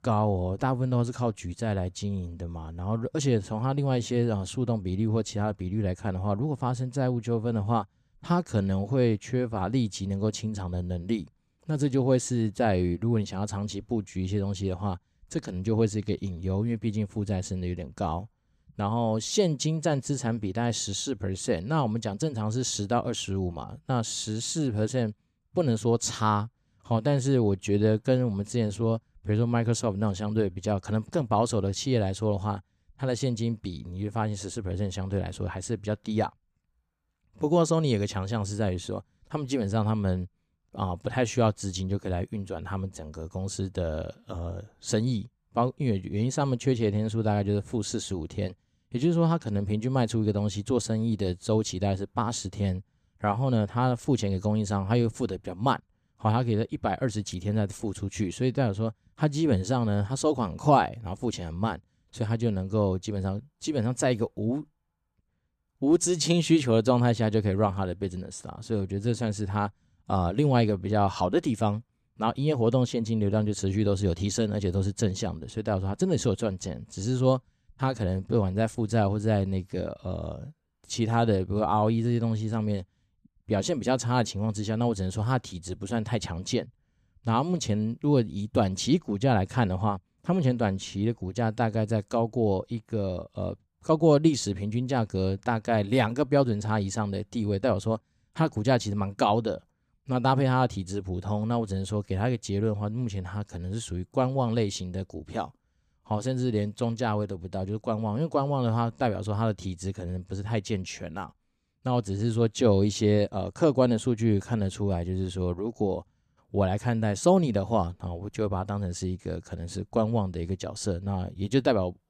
高哦。大部分都是靠举债来经营的嘛。然后，而且从他另外一些啊速动比率或其他的比率来看的话，如果发生债务纠纷的话，他可能会缺乏立即能够清偿的能力。那这就会是在于，如果你想要长期布局一些东西的话，这可能就会是一个隐忧，因为毕竟负债升的有点高。然后现金占资产比大概十四 percent，那我们讲正常是十到二十五嘛，那十四 percent 不能说差好、哦，但是我觉得跟我们之前说，比如说 Microsoft 那种相对比较可能更保守的企业来说的话，它的现金比你会发现十四 percent 相对来说还是比较低啊。不过说你有个强项是在于说，他们基本上他们啊、呃、不太需要资金就可以来运转他们整个公司的呃生意，包因为原因上面缺钱天数大概就是负四十五天。也就是说，他可能平均卖出一个东西，做生意的周期大概是八十天。然后呢，他付钱给供应商，他又付得比较慢，好，他给了一百二十几天再付出去。所以代表说，他基本上呢，他收款快，然后付钱很慢，所以他就能够基本上基本上在一个无无资金需求的状态下，就可以让他的 business 啦。所以我觉得这算是他啊、呃、另外一个比较好的地方。然后营业活动现金流量就持续都是有提升，而且都是正向的。所以代表说，他真的是有赚钱，只是说。他可能不管在负债或在那个呃其他的，比如 ROE 这些东西上面表现比较差的情况之下，那我只能说他的体质不算太强健。然后目前如果以短期股价来看的话，它目前短期的股价大概在高过一个呃高过历史平均价格大概两个标准差以上的地位，代表说它股价其实蛮高的。那搭配它的体质普通，那我只能说给他一个结论的话，目前它可能是属于观望类型的股票。好，甚至连中价位都不到，就是观望。因为观望的话，代表说它的体质可能不是太健全啦、啊。那我只是说，就有一些呃客观的数据看得出来，就是说，如果我来看待 sony 的话，那我就会把它当成是一个可能是观望的一个角色。那也就代表